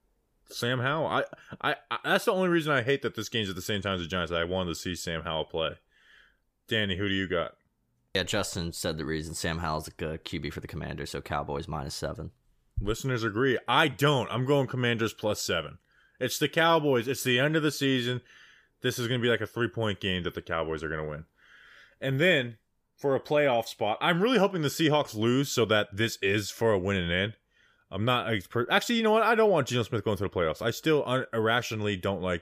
Sam Howell, I, I, I, that's the only reason I hate that this game's at the same time as the Giants. I wanted to see Sam Howell play. Danny, who do you got? Yeah, Justin said the reason Sam Howell's like a QB for the Commanders, so Cowboys minus seven. Listeners agree. I don't. I'm going Commanders plus seven. It's the Cowboys. It's the end of the season. This is gonna be like a three point game that the Cowboys are gonna win. And then for a playoff spot, I'm really hoping the Seahawks lose so that this is for a win and end. I'm not actually. You know what? I don't want Geno Smith going to the playoffs. I still irrationally don't